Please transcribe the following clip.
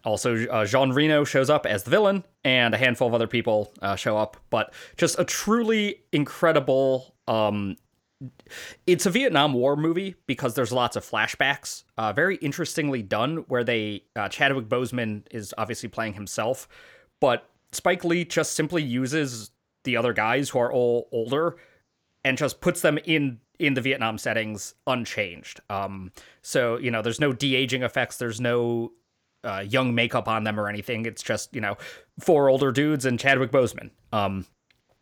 also, uh, Jean Reno shows up as the villain, and a handful of other people uh, show up. But just a truly incredible. Um, it's a Vietnam War movie because there's lots of flashbacks, uh, very interestingly done. Where they, uh, Chadwick Boseman is obviously playing himself, but Spike Lee just simply uses the other guys who are all older, and just puts them in. In the Vietnam settings, unchanged. Um, so you know, there's no de aging effects, there's no uh, young makeup on them or anything. It's just you know, four older dudes and Chadwick Boseman. Um,